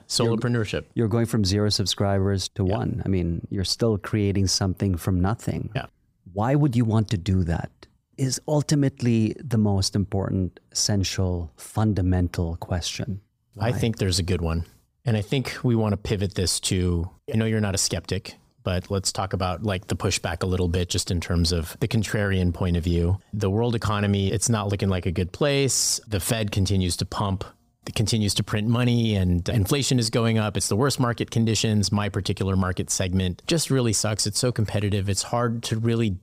solopreneurship. You're going from zero subscribers to yeah. one. I mean, you're still creating something from nothing. Yeah, why would you want to do that? Is ultimately the most important, essential, fundamental question. Mike. I think there's a good one, and I think we want to pivot this to. I you know you're not a skeptic but let's talk about like the pushback a little bit just in terms of the contrarian point of view. The world economy, it's not looking like a good place. The Fed continues to pump, it continues to print money and inflation is going up. It's the worst market conditions my particular market segment just really sucks. It's so competitive. It's hard to really